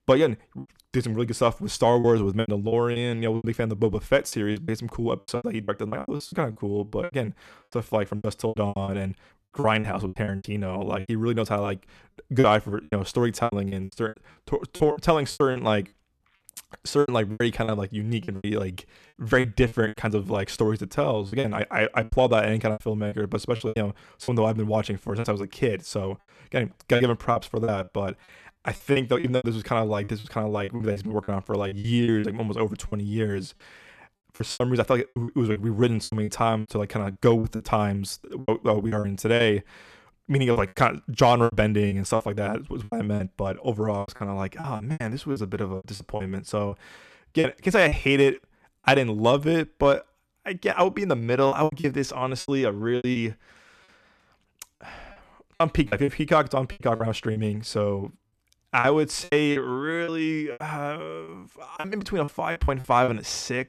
But, again, yeah, did some really good stuff with Star Wars, with Mandalorian. You know, wasn't a big fan of the Boba Fett series, but he had some cool episodes that he directed. i like, oh, this is kind of cool. But, again, stuff like from Dust Till Dawn and Grindhouse with Tarantino. Like, he really knows how to, like, good eye for, you know, storytelling and certain, to, to, telling certain, like, Certain like very kind of like unique and very really, like very different kinds of like stories to tell. so Again, I I applaud that any kind of filmmaker, but especially you know someone though I've been watching for since I was a kid. So again, gotta, gotta give him props for that. But I think though, even though this was kind of like this was kind of like a movie that he's been working on for like years, like almost over twenty years. For some reason, I felt like it was like rewritten so many times to like kind of go with the times. Well, we are in today. Meaning of like kind of genre bending and stuff like that was what I meant. But overall, I was kind of like, oh man, this was a bit of a disappointment. So again, can say I hate it. I didn't love it, but I get, I would be in the middle. I would give this honestly a really. It's on Peacock. If Peacock, it's on Peacock. i streaming, so I would say really have, I'm in between a five point five and a